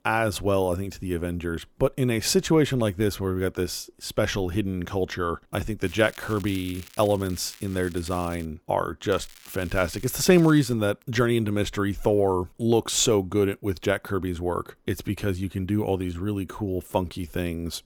as well, I think, to the Avengers. But in a situation like this, where we've got this special hidden culture, I think the Jack Kirby elements in their design are just fantastic. It's the same reason that Journey into Mystery Thor looks so good with Jack Kirby's work. It's because you can do all these really cool, funky things.